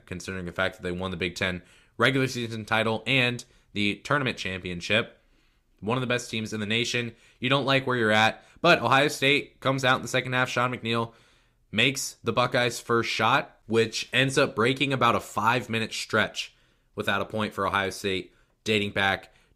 considering the fact that they won the big ten regular season title and the tournament championship one of the best teams in the nation you don't like where you're at but ohio state comes out in the second half sean mcneil makes the buckeyes first shot which ends up breaking about a five minute stretch without a point for ohio state dating back